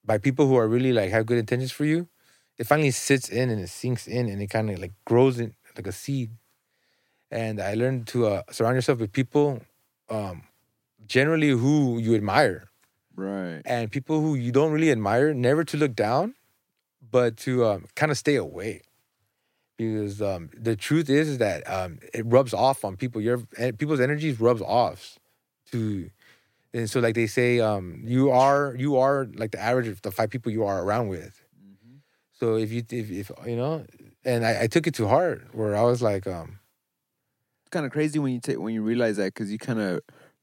by people who are really like have good intentions for you it finally sits in and it sinks in and it kind of like grows in like a seed and i learned to uh, surround yourself with people um, generally who you admire right and people who you don't really admire never to look down but to um, kind of stay away because um, the truth is, is that um, it rubs off on people your people's energies rubs off to and so like they say, um, you are you are like the average of the five people you are around with. Mm-hmm. So if you if, if you know, and I, I took it to heart where I was like, um, It's kind of crazy when you take when you realize that because you kinda